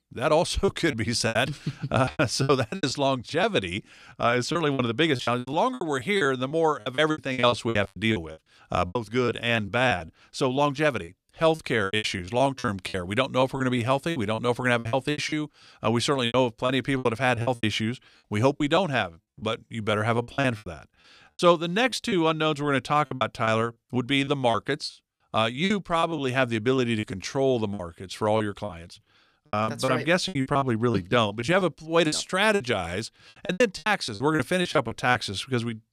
That also could be sad. Uh, so, that is longevity uh, is certainly one of the biggest challenges. The longer we're here, the more of everything else we have to deal with, uh, both good and bad. So, longevity care issues long-term care we don't know if we're going to be healthy we don't know if we're going to have a health issue uh, we certainly know of plenty of people that have had health issues We hope we don't have it, but you better have a plan for that so the next two unknowns we're going to talk about Tyler would be the markets uh, you probably have the ability to control the markets for all your clients uh, but right. I'm guessing you probably really don't but you have a way to strategize and then taxes we're going to finish up with taxes because we